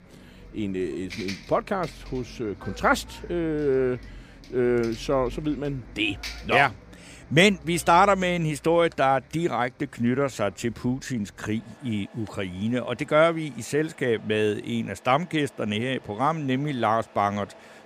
en, en, en podcast hos Kontrast. Så, så ved man det. Nå. Ja, men vi starter med en historie, der direkte knytter sig til Putins krig i Ukraine. Og det gør vi i selskab med en af stamkisterne her i programmet, nemlig Lars Bangert